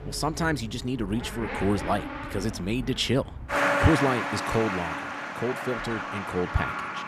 Well, sometimes you just need to reach for a Coors Light because it's made to chill. Coors Light is cold lagered, cold filtered, and cold